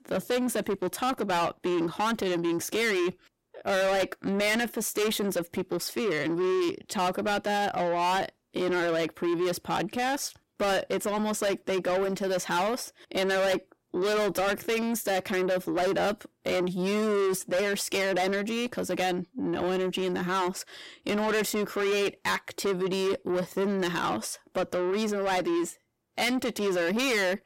the things that people talk about being haunted and being scary are like manifestations of people's fear and we talk about that a lot in our like previous podcast but it's almost like they go into this house and they're like little dark things that kind of light up and use their scared energy cuz again no energy in the house in order to create activity within the house but the reason why these entities are here